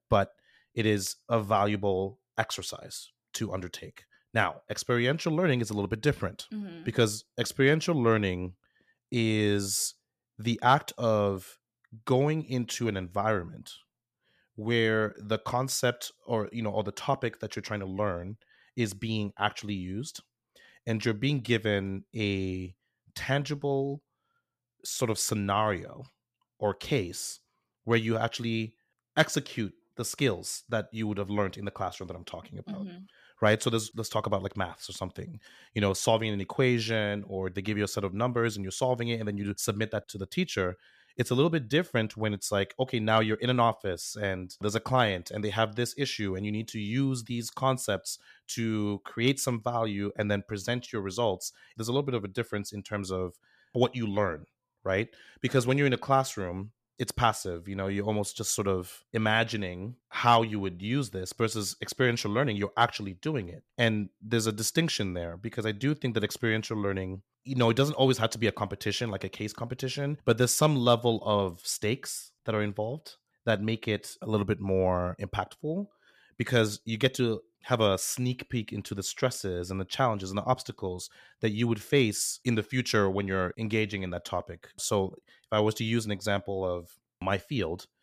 but it is a valuable exercise to undertake now. experiential learning is a little bit different mm-hmm. because experiential learning is the act of going into an environment where the concept or you know or the topic that you're trying to learn is being actually used and you're being given a tangible sort of scenario or case where you actually execute the skills that you would have learned in the classroom that I'm talking about mm-hmm. Right. So let's talk about like maths or something, you know, solving an equation, or they give you a set of numbers and you're solving it and then you submit that to the teacher. It's a little bit different when it's like, okay, now you're in an office and there's a client and they have this issue and you need to use these concepts to create some value and then present your results. There's a little bit of a difference in terms of what you learn. Right. Because when you're in a classroom, it's passive, you know, you're almost just sort of imagining how you would use this versus experiential learning, you're actually doing it. And there's a distinction there because I do think that experiential learning, you know, it doesn't always have to be a competition like a case competition, but there's some level of stakes that are involved that make it a little bit more impactful because you get to. Have a sneak peek into the stresses and the challenges and the obstacles that you would face in the future when you're engaging in that topic. So, if I was to use an example of my field,